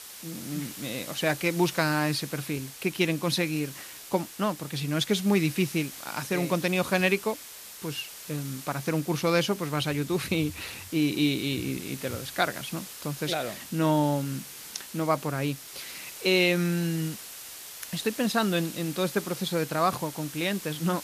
eh, o sea, ¿qué busca ese perfil? ¿Qué quieren conseguir? ¿Cómo? No, porque si no es que es muy difícil hacer okay. un contenido genérico pues eh, para hacer un curso de eso, pues vas a YouTube y, y, y, y te lo descargas, ¿no? Entonces, claro. no, no va por ahí. Eh, estoy pensando en, en todo este proceso de trabajo con clientes, ¿no?